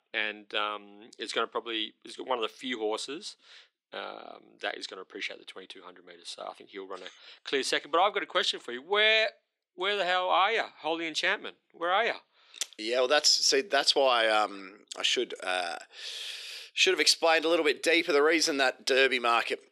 and um, is going to probably is one of the few horses um, that is going to appreciate the 2200 metres so i think he'll run a clear second but i've got a question for you where where the hell are you, holy enchantment where are you? Yeah, well, that's see, that's why um, I should uh, should have explained a little bit deeper the reason that Derby market